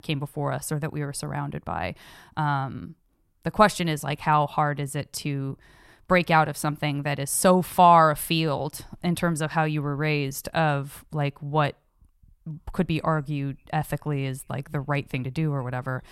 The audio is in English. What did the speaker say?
came before us or that we were surrounded by. Um, the question is like, how hard is it to break out of something that is so far afield in terms of how you were raised? Of like what could be argued ethically is like the right thing to do or whatever.